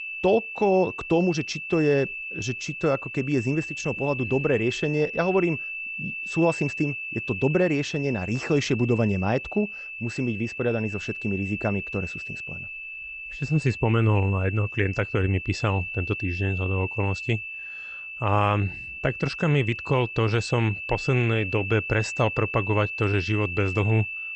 toľko k tomu, že či to je, že či to ako keby je z investičného pohľadu dobré riešenie. Ja hovorím, súhlasím s tým, je to dobré riešenie na rýchlejšie budovanie majetku. Musí byť vysporiadaný so všetkými rizikami, ktoré sú s tým spojené. Ešte som si spomenul na jedného klienta, ktorý mi písal tento týždeň z hodovou okolností. A tak troška mi vytkol to, že som v poslednej dobe prestal propagovať to, že život bez dlhu